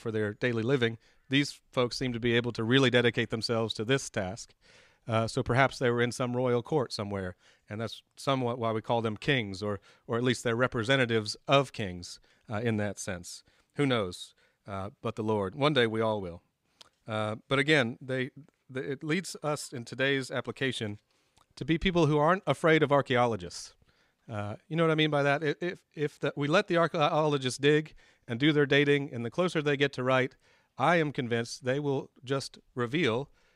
for their daily living. These folks seem to be able to really dedicate themselves to this task. Uh, so perhaps they were in some royal court somewhere, and that's somewhat why we call them kings, or, or at least they're representatives of kings uh, in that sense. Who knows? Uh, but the Lord. One day we all will. Uh, but again, they, they, it leads us in today's application to be people who aren't afraid of archaeologists. Uh, you know what I mean by that? If, if the, we let the archaeologists dig and do their dating, and the closer they get to right, I am convinced they will just reveal.